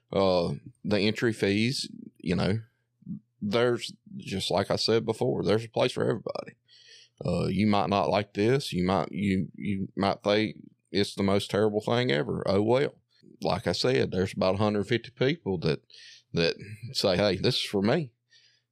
Uh, the entry fees, you know, there's just like I said before, there's a place for everybody. Uh, you might not like this you might you you might think it's the most terrible thing ever. Oh well, like I said, there's about 150 people that that say hey this is for me.